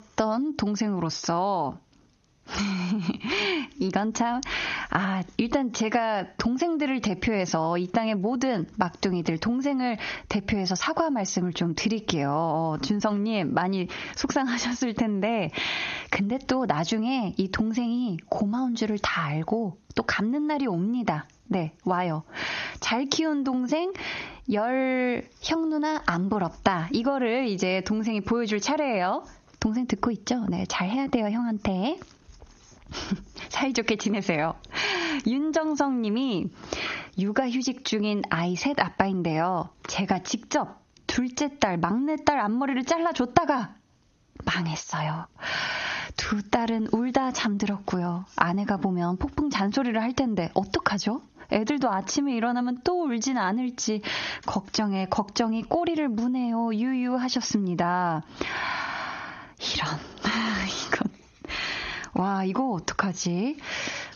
동생으로서 이건 참아 일단 제가 동생들을 대표해서 이 땅의 모든 막둥이들 동생을 대표해서 사과 말씀을 좀 드릴게요 어, 준성님 많이 속상하셨을 텐데 근데 또 나중에 이 동생이 고마운 줄을 다 알고 또 갚는 날이 옵니다 네 와요 잘 키운 동생 열형 누나 안 부럽다 이거를 이제 동생이 보여줄 차례예요. 동생 듣고 있죠? 네. 잘 해야 돼요, 형한테. 사이좋게 지내세요. 윤정성 님이, 육아휴직 중인 아이 셋 아빠인데요. 제가 직접 둘째 딸, 막내 딸 앞머리를 잘라줬다가 망했어요. 두 딸은 울다 잠들었고요. 아내가 보면 폭풍 잔소리를 할 텐데, 어떡하죠? 애들도 아침에 일어나면 또 울진 않을지, 걱정에 걱정이 꼬리를 무네요. 유유하셨습니다. 이런. 이건. 와, 이거 어떡하지?